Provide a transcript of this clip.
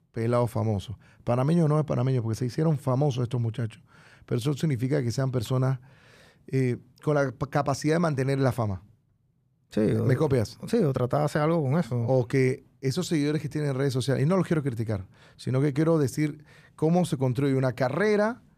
pelados famosos. Panameño no es panameño, porque se hicieron famosos estos muchachos. Pero eso significa que sean personas eh, con la capacidad de mantener la fama. Sí, ¿Me o copias? Sí, o trataba de hacer algo con eso. O que esos seguidores que tienen redes sociales, y no los quiero criticar, sino que quiero decir cómo se construye una carrera